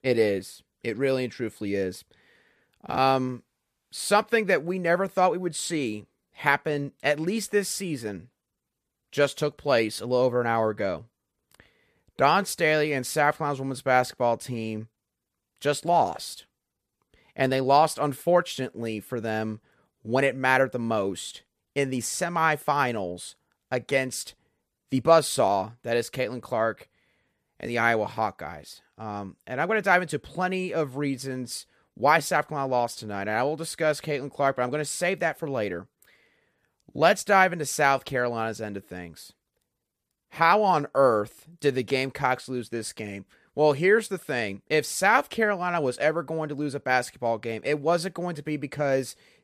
It is. It really and truthfully is. Um, something that we never thought we would see happen, at least this season, just took place a little over an hour ago. Don Staley and South Carolina's women's basketball team just lost. And they lost, unfortunately, for them when it mattered the most in the semifinals against the buzzsaw that is Caitlin Clark. And the Iowa Hawkeyes. Um, and I'm going to dive into plenty of reasons why South Carolina lost tonight. And I will discuss Caitlin Clark, but I'm going to save that for later. Let's dive into South Carolina's end of things. How on earth did the Gamecocks lose this game? Well, here's the thing if South Carolina was ever going to lose a basketball game, it wasn't going to be because